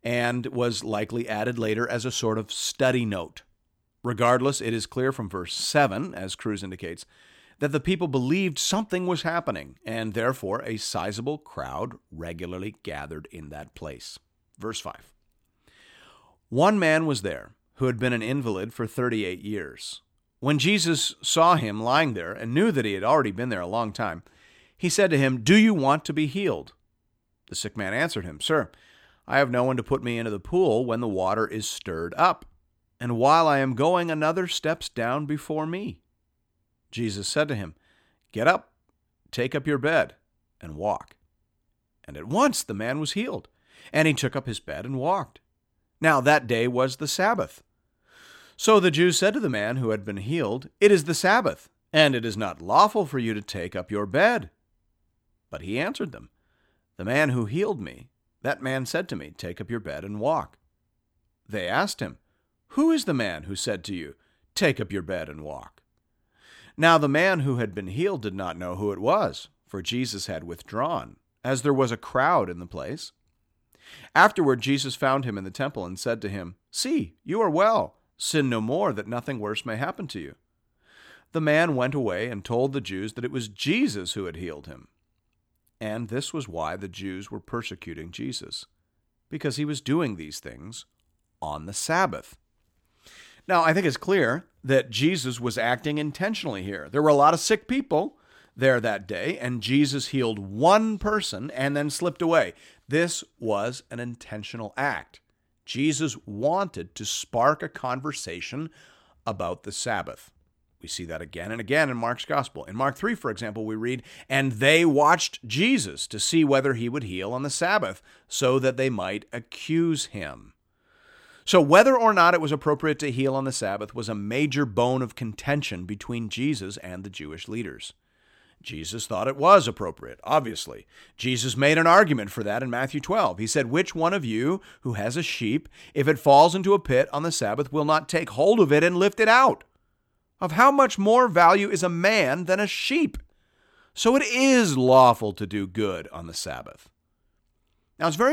And was likely added later as a sort of study note. Regardless, it is clear from verse 7, as Cruz indicates, that the people believed something was happening, and therefore a sizable crowd regularly gathered in that place. Verse 5 One man was there who had been an invalid for 38 years. When Jesus saw him lying there and knew that he had already been there a long time, he said to him, Do you want to be healed? The sick man answered him, Sir. I have no one to put me into the pool when the water is stirred up, and while I am going, another steps down before me. Jesus said to him, Get up, take up your bed, and walk. And at once the man was healed, and he took up his bed and walked. Now that day was the Sabbath. So the Jews said to the man who had been healed, It is the Sabbath, and it is not lawful for you to take up your bed. But he answered them, The man who healed me. That man said to me, Take up your bed and walk. They asked him, Who is the man who said to you, Take up your bed and walk? Now the man who had been healed did not know who it was, for Jesus had withdrawn, as there was a crowd in the place. Afterward, Jesus found him in the temple and said to him, See, you are well. Sin no more, that nothing worse may happen to you. The man went away and told the Jews that it was Jesus who had healed him. And this was why the Jews were persecuting Jesus, because he was doing these things on the Sabbath. Now, I think it's clear that Jesus was acting intentionally here. There were a lot of sick people there that day, and Jesus healed one person and then slipped away. This was an intentional act. Jesus wanted to spark a conversation about the Sabbath. We see that again and again in Mark's Gospel. In Mark 3, for example, we read, And they watched Jesus to see whether he would heal on the Sabbath, so that they might accuse him. So, whether or not it was appropriate to heal on the Sabbath was a major bone of contention between Jesus and the Jewish leaders. Jesus thought it was appropriate, obviously. Jesus made an argument for that in Matthew 12. He said, Which one of you who has a sheep, if it falls into a pit on the Sabbath, will not take hold of it and lift it out? Of how much more value is a man than a sheep? So it is lawful to do good on the Sabbath. Now it's very